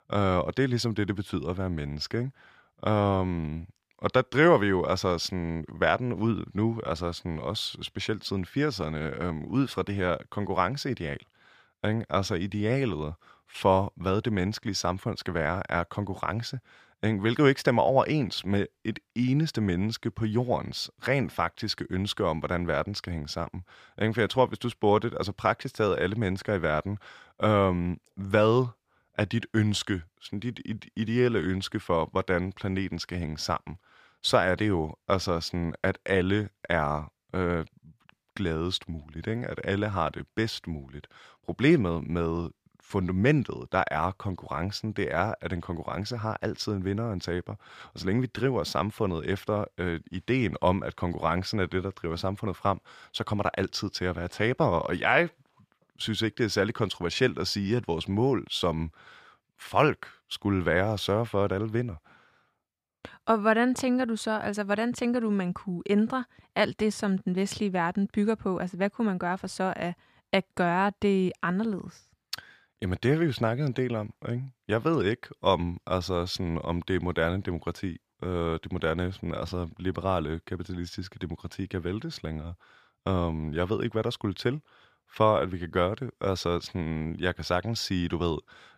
Og det er ligesom det, det betyder at være menneske ikke? Um, Og der driver vi jo altså, sådan, verden ud nu altså sådan, Også specielt siden 80'erne um, Ud fra det her konkurrenceideal In, altså idealet for, hvad det menneskelige samfund skal være, er konkurrence, in, hvilket jo ikke stemmer overens med et eneste menneske på jordens rent faktiske ønske om, hvordan verden skal hænge sammen. In, for jeg tror, hvis du spurgte det, altså praktisk taget alle mennesker i verden, øhm, hvad er dit ønske, sådan dit ideelle ønske for, hvordan planeten skal hænge sammen, så er det jo, altså, sådan, at alle er... Øh, gladest muligt, ikke? at alle har det bedst muligt. Problemet med fundamentet, der er konkurrencen, det er, at en konkurrence har altid en vinder og en taber, og så længe vi driver samfundet efter øh, ideen om, at konkurrencen er det, der driver samfundet frem, så kommer der altid til at være tabere, og jeg synes ikke, det er særlig kontroversielt at sige, at vores mål som folk skulle være at sørge for, at alle vinder. Og hvordan tænker du så, altså hvordan tænker du, man kunne ændre alt det, som den vestlige verden bygger på? Altså hvad kunne man gøre for så at, at gøre det anderledes? Jamen det har vi jo snakket en del om, ikke? Jeg ved ikke, om, altså, sådan, om det moderne demokrati, øh, det moderne, sådan, altså liberale kapitalistiske demokrati, kan væltes længere. Um, jeg ved ikke, hvad der skulle til. For at vi kan gøre det. Altså, sådan, jeg kan sagtens sige, du ved,